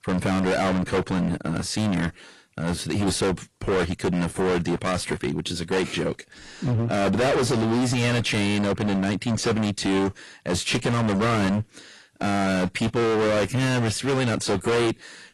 from founder Alvin Copeland uh, Sr. Uh, so he was so poor he couldn't afford the apostrophe, which is a great joke. mm-hmm. uh, but that was a Louisiana chain opened in 1972 as Chicken on the Run. Uh, people were like, eh, "It's really not so great."